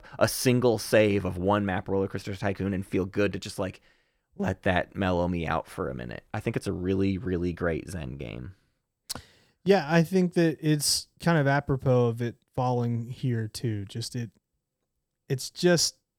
a single save of one map rollercoaster tycoon and feel good to just like let that mellow me out for a minute. I think it's a really, really great Zen game. Yeah, I think that it's kind of apropos of it falling here too. Just it it's just